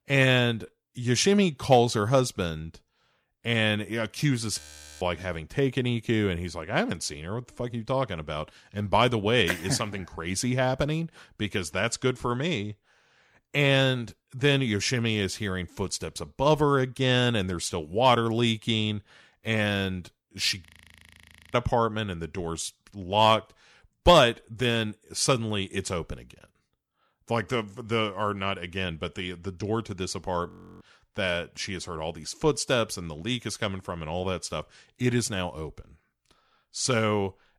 and yoshimi calls her husband and accuses like having taken eq and he's like i haven't seen her what the fuck are you talking about and by the way is something crazy happening because that's good for me and then yoshimi is hearing footsteps above her again and there's still water leaking and she that apartment and the door's locked but then suddenly it's open again like the, the, or not again, but the, the door to this apartment that she has heard all these footsteps and the leak is coming from and all that stuff, it is now open. So